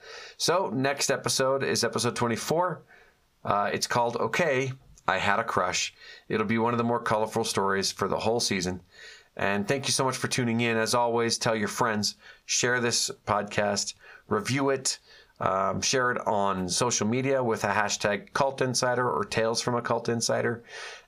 So next episode is episode 24. Uh, it's called Okay, I Had a Crush. It'll be one of the more colorful stories for the whole season. And thank you so much for tuning in. As always, tell your friends, share this podcast, review it, um, share it on social media with a hashtag cult insider or tales from a cult insider.